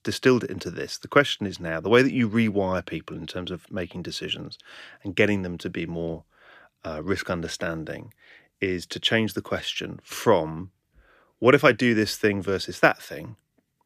distilled it into this. The question is now the way that you rewire people in terms of making decisions and getting them to be more uh, risk understanding is to change the question from what if I do this thing versus that thing